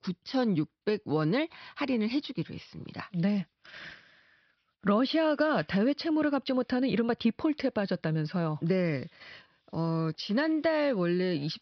0원원을 할인을 해 주기로 했습니다. 네. 러시아가 대외 채무를 갚지 못하는 이런 바 디폴트에 빠졌다면서요. 네. 어, 지난달 원래